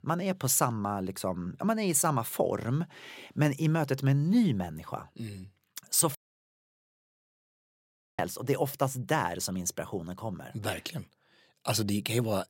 man är på samma liksom man är i samma form men i mötet med en ny människa mm så finns helst och det är oftast där som inspirationen kommer. Verkligen. Alltså det kan ju vara,